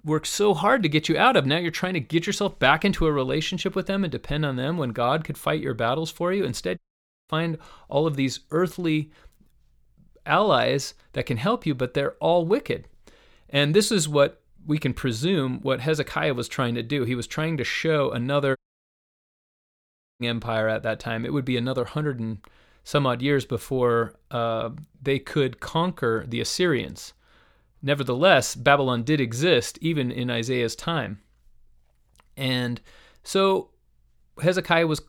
worked so hard to get you out of now you're trying to get yourself back into a relationship with them and depend on them when God could fight your battles for you instead find all of these earthly allies that can help you but they're all wicked and this is what we can presume what Hezekiah was trying to do he was trying to show another budding empire at that time it would be another 100 and some odd years before uh, they could conquer the Assyrians, nevertheless, Babylon did exist even in Isaiah's time. and so Hezekiah was